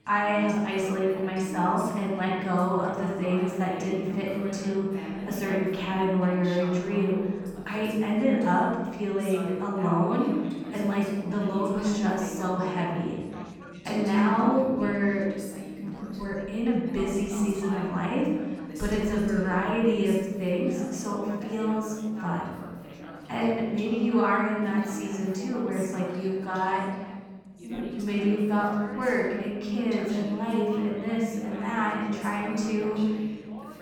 i have isolated myself and let go of the things that didn't fit into a certain category or a dream i ended up feeling alone and like the load was just so heavy and now we're we're in a busy season of life but it's a variety of things so it feels fun and maybe you are in that season too where it's like you've got maybe you've got work and kids and life and this and that and trying to